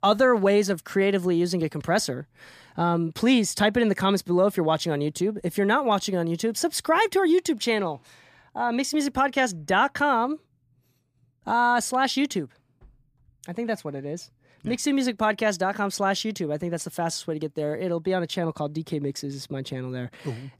other ways of creatively using a compressor, um, please type it in the comments below if you're watching on YouTube. If you're not watching on YouTube, subscribe to our YouTube channel, uh, MixedMusicPodcast.com uh, slash YouTube. I think that's what it is. Yeah. podcast.com slash YouTube. I think that's the fastest way to get there. It'll be on a channel called DK Mixes. It's my channel there.